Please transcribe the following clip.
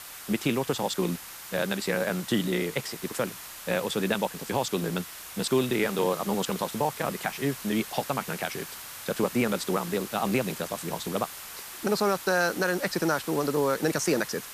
Men vi tillåter oss att ha skuld när vi ser en tydlig exit i portföljen. Och så är det den bakgrunden att vi har skuld nu. Men, men skuld är ändå att någon gång ska de betalas tillbaka, det är cash ut. Nu hatar marknaden cash ut. Så jag tror att det är en väldigt stor andel, anledning till att, varför vi har en stor rabatt. Men då sa du att eh, när en exit är närstående, då, när ni kan se en exit,